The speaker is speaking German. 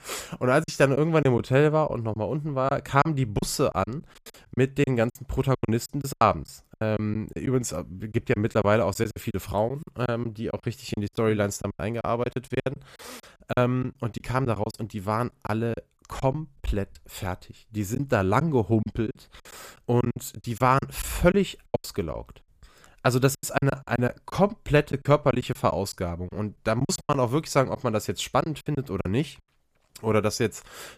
Und als ich dann irgendwann im Hotel war und nochmal unten war, kamen die Busse an mit den ganzen Protagonisten des Abends. Ähm, übrigens gibt ja mittlerweile auch sehr, sehr viele Frauen, ähm, die auch richtig in die Storylines damit eingearbeitet werden. Ähm, und die kamen da raus und die waren alle Komplett fertig. Die sind da lang gehumpelt und die waren völlig ausgelaugt. Also, das ist eine, eine komplette körperliche Verausgabung. Und da muss man auch wirklich sagen, ob man das jetzt spannend findet oder nicht, oder dass jetzt äh,